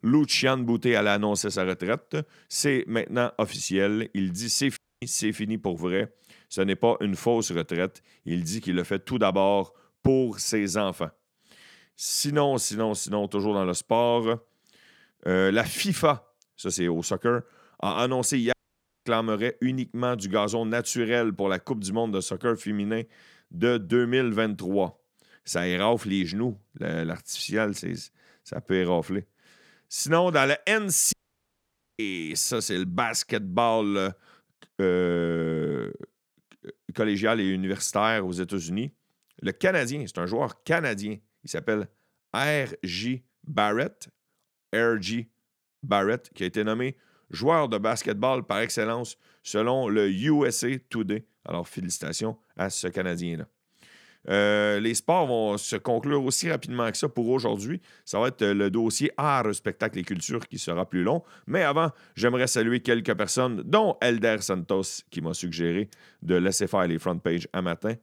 Lucian Boutet allait annoncer sa retraite. C'est maintenant officiel. Il dit c'est fini, c'est fini pour vrai. Ce n'est pas une fausse retraite. Il dit qu'il le fait tout d'abord pour ses enfants. Sinon, sinon, sinon, toujours dans le sport, euh, la FIFA, ça c'est au soccer, a annoncé hier réclamerait uniquement du gazon naturel pour la Coupe du Monde de soccer féminin de 2023. Ça érafle les genoux, le, l'artificiel, ça peut érafler Sinon, dans la NCAA, ça c'est le basketball euh, collégial et universitaire aux États-Unis, le Canadien, c'est un joueur canadien. Il s'appelle R.J. Barrett. R.J. Barrett, qui a été nommé joueur de basketball par excellence selon le USA Today. Alors, félicitations à ce Canadien-là. Euh, les sports vont se conclure aussi rapidement que ça pour aujourd'hui. Ça va être le dossier art, spectacle et culture qui sera plus long. Mais avant, j'aimerais saluer quelques personnes, dont Elder Santos, qui m'a suggéré de laisser faire les front-pages un matin.